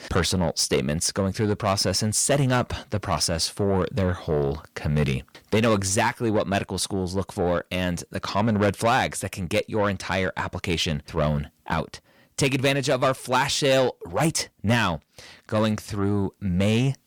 personal statements, going through the process and setting up the process for their whole committee. They know exactly what medical schools look for and the common red flags that can get your entire application thrown out. Take advantage of our flash sale right now, going through May